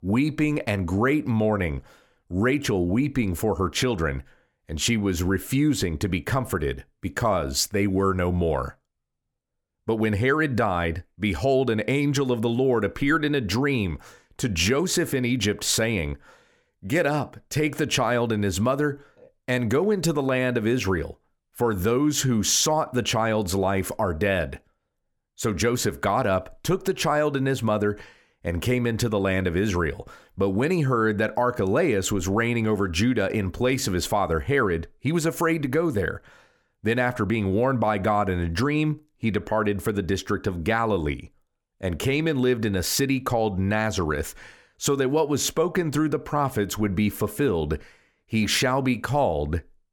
weeping and great mourning, Rachel weeping for her children, and she was refusing to be comforted because they were no more. But when Herod died, behold, an angel of the Lord appeared in a dream to Joseph in Egypt, saying, Get up, take the child and his mother, and go into the land of Israel, for those who sought the child's life are dead. So Joseph got up, took the child and his mother, and came into the land of Israel. But when he heard that Archelaus was reigning over Judah in place of his father Herod, he was afraid to go there. Then, after being warned by God in a dream, he departed for the district of Galilee, and came and lived in a city called Nazareth, so that what was spoken through the prophets would be fulfilled. He shall be called